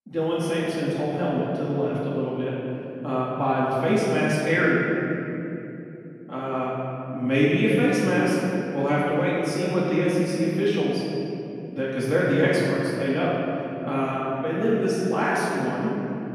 dylan sampson's whole helmet to the left a little bit uh, by the face mask area uh, maybe a face mask we'll have to wait and see what the sec officials that because they're the experts they know uh, and then this last one